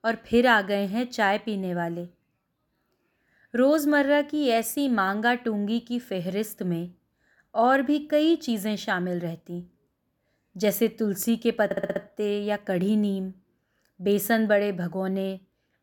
और फिर आ गए हैं चाय पीने वाले रोज़मर्रा की ऐसी मांगा टूँगी की फहरिस्त में और भी कई चीज़ें शामिल रहती जैसे तुलसी के पत्ते या कढ़ी नीम बेसन बड़े भगोने